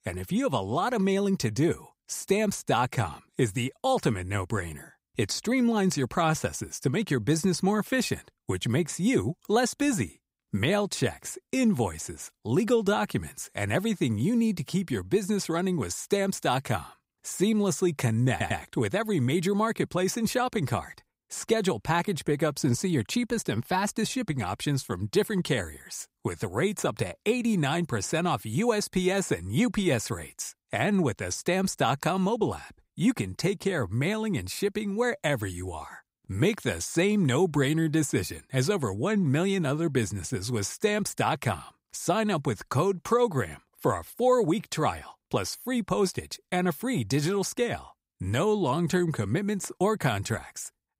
And if you have a lot of mailing to do, Stamps.com is the ultimate no brainer. It streamlines your processes to make your business more efficient, which makes you less busy. Mail checks, invoices, legal documents, and everything you need to keep your business running with Stamps.com seamlessly connect with every major marketplace and shopping cart. Schedule package pickups and see your cheapest and fastest shipping options from different carriers. With rates up to 89% off USPS and UPS rates. And with the Stamps.com mobile app, you can take care of mailing and shipping wherever you are. Make the same no brainer decision as over 1 million other businesses with Stamps.com. Sign up with Code Program for a four week trial, plus free postage and a free digital scale. No long term commitments or contracts.